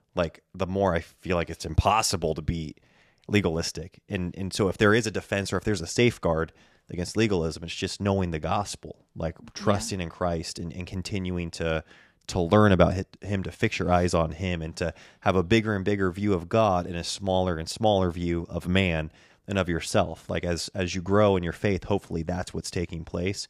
like the more I feel like it's impossible to be legalistic and and so if there is a defense or if there's a safeguard, Against legalism, it's just knowing the gospel, like trusting in Christ and and continuing to to learn about Him, to fix your eyes on Him, and to have a bigger and bigger view of God and a smaller and smaller view of man and of yourself. Like as as you grow in your faith, hopefully that's what's taking place.